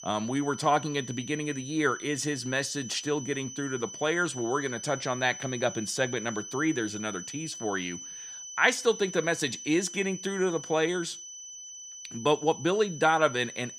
Um, we were talking at the beginning of the year is his message still getting through to the players well we're going to touch on that coming up in segment number three there's another tease for you i still think the message is getting through to the players but what billy donovan and